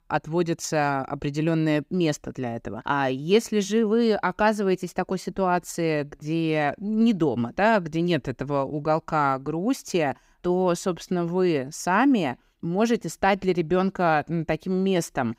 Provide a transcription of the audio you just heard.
отводится определенное место для этого. А если же вы оказываетесь в такой ситуации, где не дома, да, где нет этого уголка грусти, то, собственно, вы сами можете стать для ребенка таким местом,